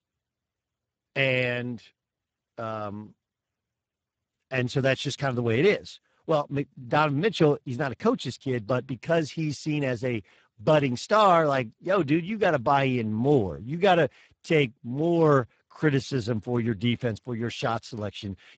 And um, and so that's just kind of the way it is. Well, Donovan Mitchell, he's not a coach's kid, but because he's seen as a budding star, like, yo, dude, you got to buy in more. You got to take more. Criticism for your defense, for your shot selection.